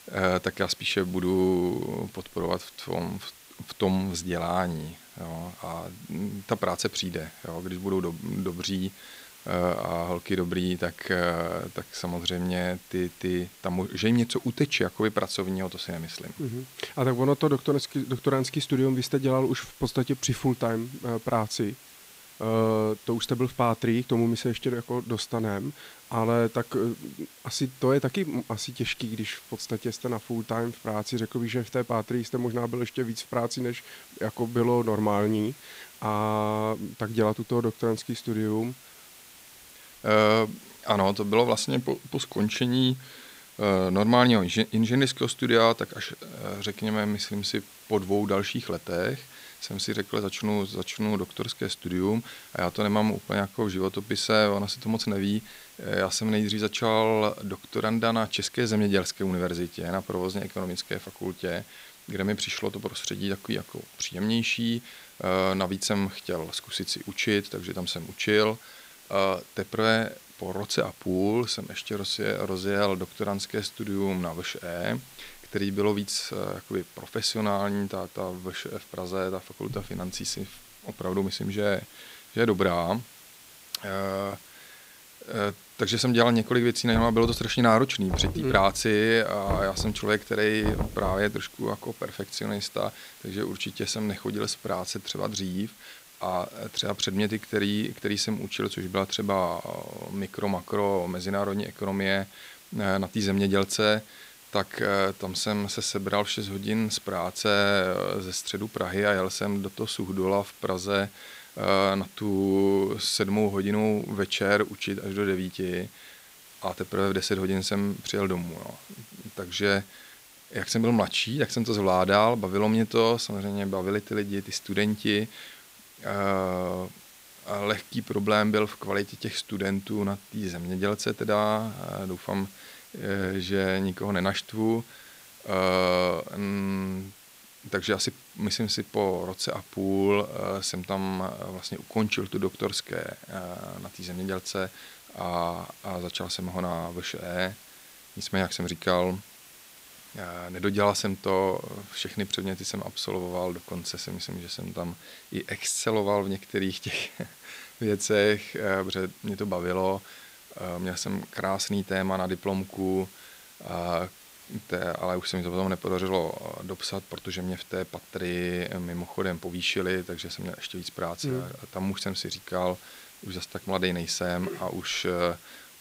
tak já spíše budu podporovat v tom, v tom vzdělání, No, a ta práce přijde, jo? když budou do, dobří uh, a holky dobrý, tak, uh, tak samozřejmě ty, ty, tam jim něco uteče, jako pracovního, to si nemyslím. Uh-huh. A tak ono to doktoránský studium vy jste dělal už v podstatě při full time uh, práci? Uh, to už jste byl v pátri, k tomu my se ještě jako dostaneme, ale tak uh, asi to je taky um, asi těžký, když v podstatě jste na full time v práci, řekl bych, že v té pátri jste možná byl ještě víc v práci, než jako bylo normální a tak dělat tuto studium. Uh, ano, to bylo vlastně po, po skončení normálního inžen- inženýrského studia, tak až řekněme, myslím si, po dvou dalších letech jsem si řekl, začnu, začnu doktorské studium a já to nemám úplně jako v životopise, ona si to moc neví. Já jsem nejdřív začal doktoranda na České zemědělské univerzitě, na provozně ekonomické fakultě, kde mi přišlo to prostředí takový jako příjemnější. Navíc jsem chtěl zkusit si učit, takže tam jsem učil. Teprve, po roce a půl jsem ještě rozjel doktorantské studium na VŠE, který bylo víc jakoby profesionální. Ta, ta VŠE v Praze, ta fakulta financí, si opravdu myslím, že, že je dobrá. E, e, takže jsem dělal několik věcí, něm a bylo to strašně náročný při té mm. práci. A já jsem člověk, který právě je jako perfekcionista, takže určitě jsem nechodil z práce třeba dřív. A třeba předměty, který, který jsem učil, což byla třeba mikro, makro, mezinárodní ekonomie, na té zemědělce, tak tam jsem se sebral v 6 hodin z práce ze středu Prahy a jel jsem do toho Suhdola v Praze na tu 7 hodinu večer učit až do 9 a teprve v 10 hodin jsem přijel domů. No. Takže jak jsem byl mladší, jak jsem to zvládal, bavilo mě to, samozřejmě bavili ty lidi, ty studenti. A lehký problém byl v kvalitě těch studentů na té zemědělce. Teda doufám, že nikoho nenaštvu. Takže asi, myslím si, po roce a půl jsem tam vlastně ukončil tu doktorské na té zemědělce a, a začal jsem ho na VŠE. Nicméně, jak jsem říkal, Nedodělal jsem to, všechny předměty jsem absolvoval, dokonce si myslím, že jsem tam i exceloval v některých těch věcech, protože mě to bavilo. Měl jsem krásný téma na diplomku, ale už se mi to potom nepodařilo dopsat, protože mě v té patry mimochodem povýšili, takže jsem měl ještě víc práce. A hmm. tam už jsem si říkal, už zase tak mladý nejsem a už,